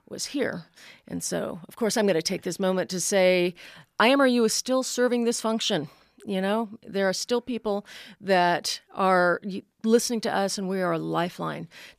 was here. And so, of course, I'm going to take this moment to say, IMRU is still serving this function. You know there are still people that are listening to us, and we are a lifeline